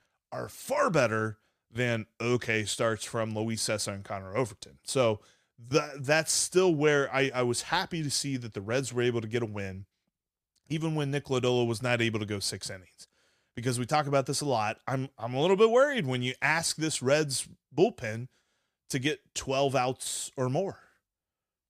are far better than okay starts from Luis Cesar and Connor Overton. So th- that's still where I, I was happy to see that the Reds were able to get a win, even when Nicoladolo was not able to go six innings. Because we talk about this a lot, I'm, I'm a little bit worried when you ask this Reds bullpen. To get twelve outs or more,